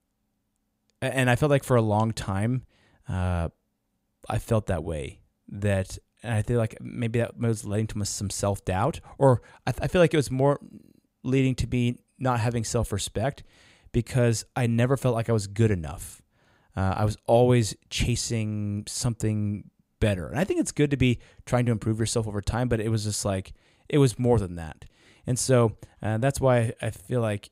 and I felt like for a long time, uh I felt that way. That and I feel like maybe that was leading to some self-doubt, or I, th- I feel like it was more leading to me not having self-respect because i never felt like i was good enough uh, i was always chasing something better and i think it's good to be trying to improve yourself over time but it was just like it was more than that and so uh, that's why i feel like